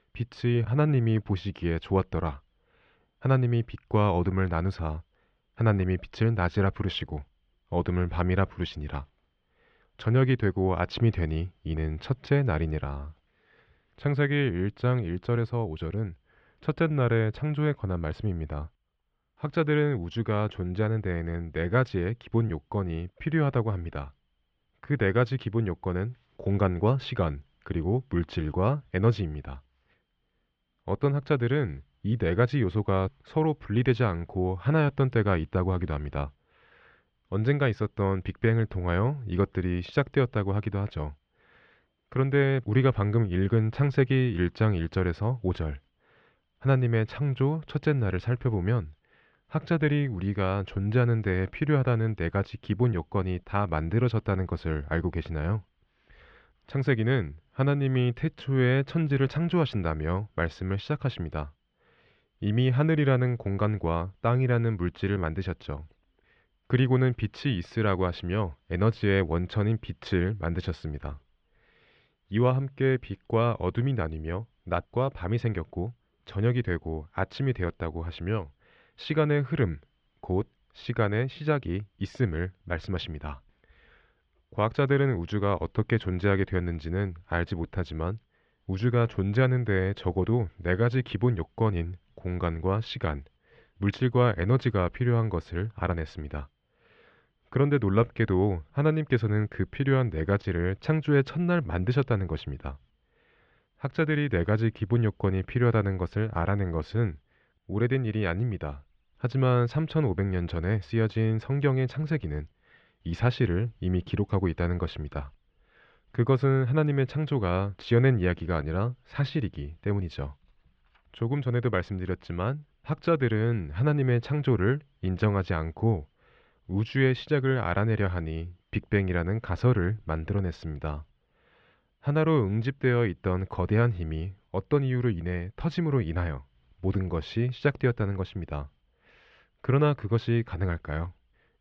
빛이 하나님이 보시기에 좋았더라. 하나님이 빛과 어둠을 나누사. 하나님이 빛을 낮이라 부르시고 어둠을 밤이라 부르시니라. 저녁이 되고 아침이 되니 이는 첫째 날이니라. 창세기 1장 1절에서 5절은 첫째 날의 창조에 관한 말씀입니다. 학자들은 우주가 존재하는 데에는 네 가지의 기본 요건이 필요하다고 합니다. 그네 가지 기본 요건은 공간과 시간, 그리고 물질과 에너지입니다. 어떤 학자들은 이네 가지 요소가 서로 분리되지 않고 하나였던 때가 있다고 하기도 합니다. 언젠가 있었던 빅뱅을 통하여 이것들이 시작되었다고 하기도 하죠. 그런데 우리가 방금 읽은 창세기 1장 1절에서 5절. 하나님의 창조 첫째 날을 살펴보면 학자들이 우리가 존재하는 데 필요하다는 네 가지 기본 요건이 다 만들어졌다는 것을 알고 계시나요? 창세기는 하나님이 태초에 천지를 창조하신다며 말씀을 시작하십니다. 이미 하늘이라는 공간과 땅이라는 물질을 만드셨죠. 그리고는 빛이 있으라고 하시며 에너지의 원천인 빛을 만드셨습니다. 이와 함께 빛과 어둠이 나뉘며 낮과 밤이 생겼고 저녁이 되고 아침이 되었다고 하시며 시간의 흐름, 곧 시간의 시작이 있음을 말씀하십니다. 과학자들은 우주가 어떻게 존재하게 되었는지는 알지 못하지만 우주가 존재하는 데 적어도 네 가지 기본 요건인 공간과 시간, 물질과 에너지가 필요한 것을 알아냈습니다. 그런데 놀랍게도 하나님께서는 그 필요한 네 가지를 창조의 첫날 만드셨다는 것입니다. 학자들이 네 가지 기본 요건이 필요하다는 것을 알아낸 것은 오래된 일이 아닙니다. 하지만 3,500년 전에 쓰여진 성경의 창세기는 이 사실을 이미 기록하고 있다는 것입니다. 그것은 하나님의 창조가 지어낸 이야기가 아니라 사실이기 때문이죠. 조금 전에도 말씀드렸지만 학자들은 하나님의 창조를 인정하지 않고 우주의 시작을 알아내려 하니 빅뱅이라는 가설을 만들어냈습니다. 하나로 응집되어 있던 거대한 힘이 어떤 이유로 인해 터짐으로 인하여 모든 것이 시작되었다는 것입니다. 그러나 그것이 가능할까요?